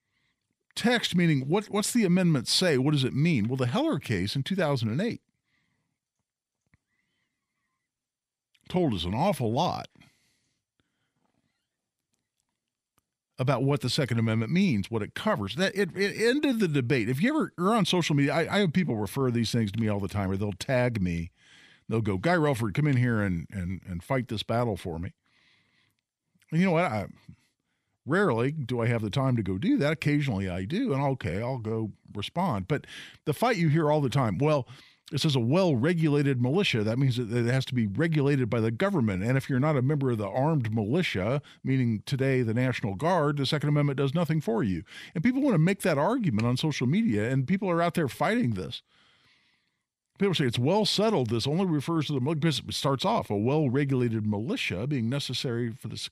text meaning what what's the amendment say what does it mean well the heller case in 2008 told us an awful lot About what the Second Amendment means, what it covers—that it, it ended the debate. If you ever are on social media, I, I have people refer these things to me all the time, or they'll tag me. They'll go, Guy Relford, come in here and and and fight this battle for me. And you know what? I rarely do. I have the time to go do that. Occasionally, I do, and okay, I'll go respond. But the fight you hear all the time, well this is a well-regulated militia that means that it has to be regulated by the government and if you're not a member of the armed militia meaning today the national guard the second amendment does nothing for you and people want to make that argument on social media and people are out there fighting this people say it's well settled this only refers to the militia. It starts off a well-regulated militia being necessary for the